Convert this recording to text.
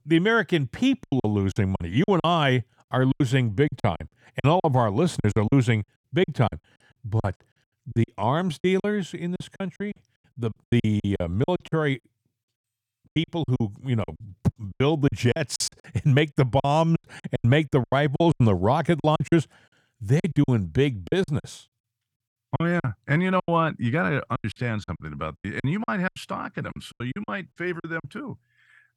The American people are losing money. You and I are losing big time and all of our listeners are losing big time. But the arms dealers in this country, the the uh, military people who, you know, build the jets and make the bombs and make the rifles and the rocket launchers they're doing big business. Oh, yeah. And you know what? You got to understand something about the. And you might have stock in them, so you might favor them too.